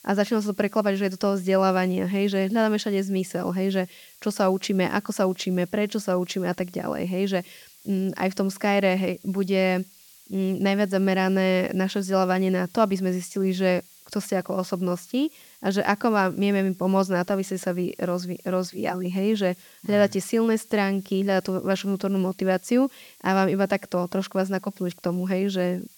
a začínajú sa to preklávať, že je to toho vzdelávania, hej, že hľadáme všade zmysel, hej, že čo sa učíme, ako sa učíme, prečo sa učíme a tak ďalej, hej, že aj v tom Skyre, hej, bude najviac zamerané naše vzdelávanie na to, aby sme zistili, že kto ste ako osobnosti a že ako vám mieme mi pomôcť na to, aby ste sa vy rozví- rozvíjali, hej, že hľadáte silné stránky, hľadáte vašu vnútornú motiváciu a vám iba takto trošku vás nakoplniť k tomu, hej, že